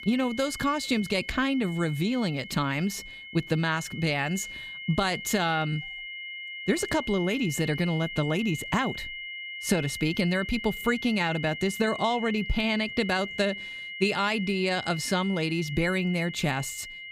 You know, those costumes get kind of revealing at times with the mask bands, but um, there's a couple of ladies that are going to let the ladies out. So to speak, and there are people freaking out about this. They're already panicked about the the idea of some ladies bearing their chests